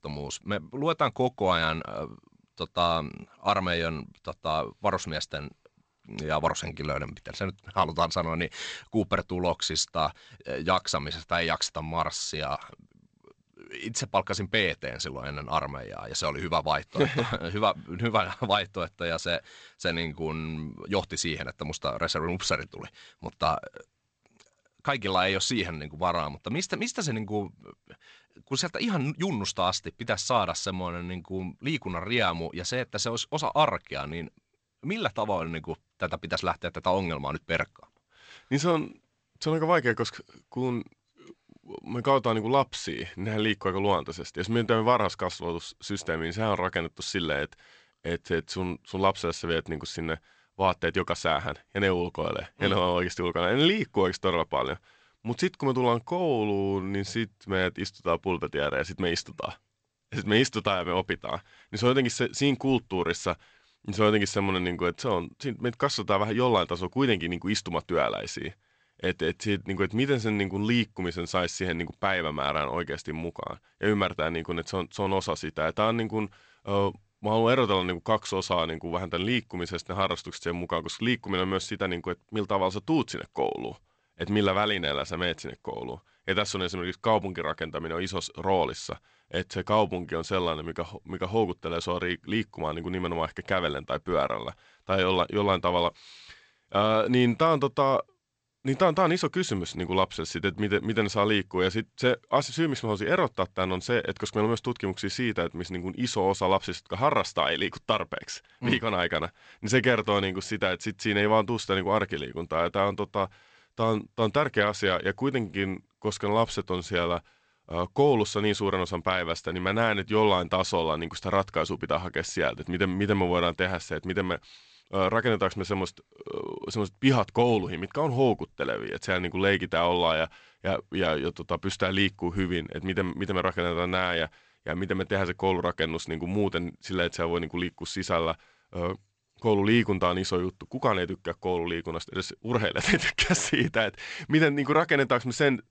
me luetaan koko ajan Tuota, armeijan tuota, varusmiesten ja varushenkilöiden, mitä se nyt halutaan sanoa, niin Cooper-tuloksista, jaksamisesta, ei jakseta marssia. Itse palkkasin PT silloin ennen armeijaa ja se oli hyvä vaihtoehto, hyvä, hyvä vaihto, että, ja se, se niin kuin johti siihen, että musta Reservin upsari tuli. Mutta Kaikilla ei ole siihen niinku varaa, mutta mistä, mistä se niinku, kun sieltä ihan junnusta asti pitäisi saada semmoinen niinku liikunnan riemu ja se, että se olisi osa arkea, niin millä tavoin niinku tätä pitäisi lähteä tätä ongelmaa nyt perkkaan? Niin se, on, se on aika vaikea, koska kun me kauttaan niinku lapsia, niin hän liikkuu aika luontaisesti. Jos me tämä varhaiskasvatussysteemiin, niin sehän on rakennettu silleen, että et, et sun, sun lapsella niinku sinne vaatteet joka säähän ja ne ulkoilee. Mm. Ja ne on oikeasti ulkona. Ja ne liikkuu oikeasti todella paljon. Mutta sitten kun me tullaan kouluun, niin sitten me istutaan pulpetiereen ja sitten me istutaan. Ja sitten me istutaan ja me opitaan. Niin se on jotenkin se, siinä kulttuurissa, niin se on jotenkin semmoinen, niin kuin, että se on, me kasvataan vähän jollain tasolla kuitenkin niin kuin istumatyöläisiä. Et, et siitä, niin kuin, että miten sen niinku, liikkumisen saisi siihen niinku, päivämäärään oikeasti mukaan. Ja ymmärtää, niinku, että se on, se, on osa sitä. Ja tämä on niinku, Mä haluan erotella niin kuin kaksi osaa niin kuin vähän tämän liikkumisesta ja harrastuksista sen mukaan, koska liikkuminen on myös sitä, niin kuin, että millä tavalla sä tuut sinne kouluun, että millä välineellä sä meet sinne kouluun. Ja tässä on esimerkiksi kaupunkirakentaminen on isossa roolissa, että se kaupunki on sellainen, mikä, mikä houkuttelee sua riik- liikkumaan niin kuin nimenomaan ehkä kävellen tai pyörällä tai jollain tavalla. Ää, niin tää on tota... Niin tämä on, on iso kysymys niinku lapsille sit että miten, miten ne saa liikkua. Ja sit se asia, syy, missä mä haluaisin erottaa tämän on se, että koska meillä on myös tutkimuksia siitä, että niinku, iso osa lapsista, jotka harrastaa, ei liiku tarpeeksi viikon aikana. Mm. Niin se kertoo niinku, sitä, että sitten siinä ei vaan tule sitä niinku, arkiliikuntaa. tämä on, tota, on, on tärkeä asia. Ja kuitenkin, koska lapset on siellä koulussa niin suuren osan päivästä, niin mä näen, että jollain tasolla niinku, sitä ratkaisua pitää hakea sieltä. Että miten, miten me voidaan tehdä se, että miten me rakennetaanko me semmoist, semmoist pihat kouluihin, mitkä on houkuttelevia, että siellä niinku leikitään olla ja, ja, ja, ja tota pystytään liikkuu hyvin, että miten, miten, me rakennetaan nämä ja, ja, miten me tehdään se koulurakennus niinku muuten sillä, tavalla, että siellä voi niinku liikkua sisällä. Koululiikunta on iso juttu. Kukaan ei tykkää koululiikunnasta, edes urheilijat ei tykkää siitä, että miten niin kuin rakennetaanko me sen,